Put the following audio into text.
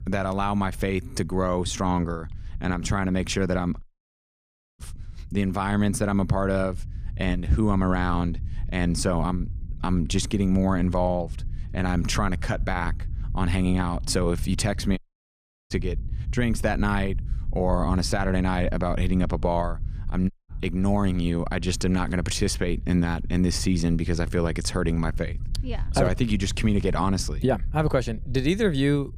that allow my faith to grow stronger. And I'm trying to make sure that I'm, of the environments that I'm a part of and who I'm around. And so I'm, I'm just getting more involved and I'm trying to cut back on hanging out. So if you text me to get drinks that night or on a Saturday night about hitting up a bar, I'm not ignoring you. I just am not gonna participate in that in this season because I feel like it's hurting my faith. Yeah. So I think you just communicate honestly. Yeah. I have a question. Did either of you